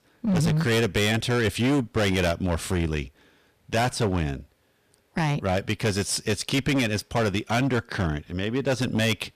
Does it create a banter if you bring it up more freely? that's a win right right because it's it's keeping it as part of the undercurrent and maybe it doesn't make